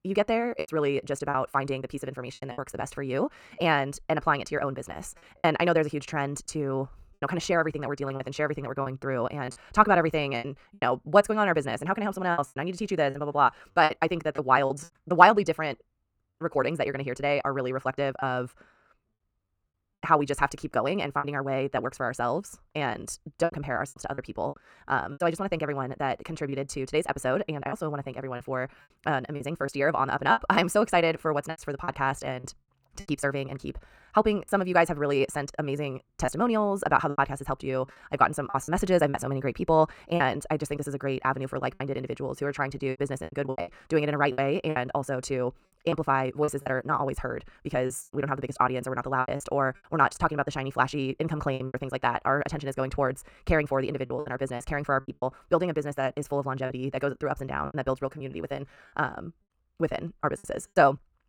you get there, it's really just about finding the piece of information that works the best for you and and applying it to your own business. And I know there's a huge trend to you know kind of share everything that we're dealing with and share everything that we're going through and talk about everything and you know what's going on in our business and how can I help someone else and I need to teach you this and blah blah blah but I think that the wilds the wildly different recordings that you're going to hear today are really reflective of how we just have to keep going and finding our way that works for ourselves and don't compare ourselves to other people um, so i just want to thank everyone that contributed to today's episode and i also want to thank everyone for an amazing first year of on the up and up i'm so excited for what's next for the podcast and to keep serving and keep helping some of you guys have really sent amazing Testimonials about how the podcast has helped you. I've gotten some awesome messages. I've met so many great people. And I just think this is a great avenue for like minded individuals who are trying to do business in a good way, doing it in a right way, and also to amplify voices that are not always heard because we don't have the biggest audience or we're not the loudest or we're not just talking about the shiny flashy income claims or things like that our attention is going towards caring for the individuals in our business caring for our people building a business that is full of longevity that goes through ups and downs and that builds real community within um within our businesses so